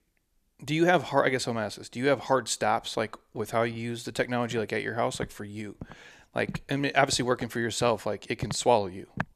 do you have hard? I guess i to ask this. Do you have hard stops like with how you use the technology, like at your house, like for you? Like, I mean, obviously, working for yourself, like it can swallow you.